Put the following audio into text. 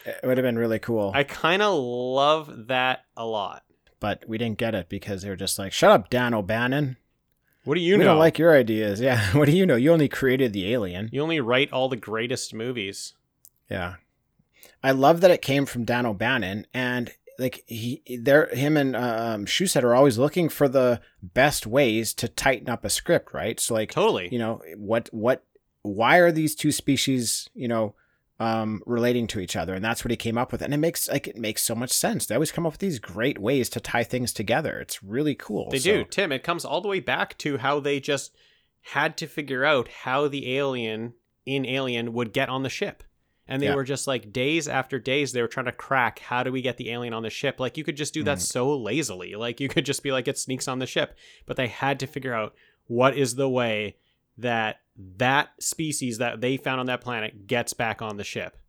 it would have been really cool. I kind of love that a lot. But we didn't get it because they were just like, shut up, Dan O'Bannon. What do you we know? We don't like your ideas. Yeah. What do you know? You only created The Alien. You only write all the greatest movies. Yeah. I love that it came from Dan O'Bannon. And like he there him and um Shuset are always looking for the best ways to tighten up a script right so like totally you know what what why are these two species you know um relating to each other and that's what he came up with and it makes like it makes so much sense they always come up with these great ways to tie things together it's really cool they so. do tim it comes all the way back to how they just had to figure out how the alien in alien would get on the ship and they yeah. were just like days after days they were trying to crack how do we get the alien on the ship? Like you could just do that mm. so lazily. Like you could just be like it sneaks on the ship. But they had to figure out what is the way that that species that they found on that planet gets back on the ship.